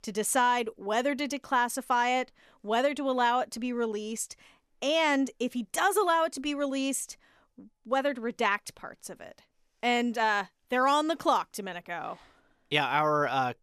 to decide whether to declassify it, whether to allow it to be released, and if he does allow it to be released, whether to redact parts of it. And uh, they're on the clock, Domenico. Yeah, our uh,